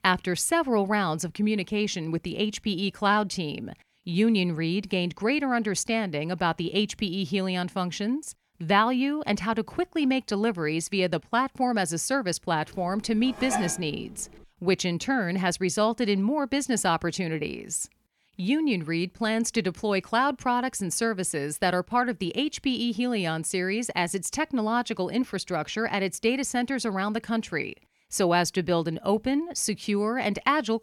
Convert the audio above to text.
After several rounds of communication with the HPE Cloud team, UnionRead gained greater understanding about the HPE Helion functions value and how to quickly make deliveries via the platform as a service platform to meet business needs which in turn has resulted in more business opportunities unionreed plans to deploy cloud products and services that are part of the hpe helion series as its technological infrastructure at its data centers around the country so as to build an open secure and agile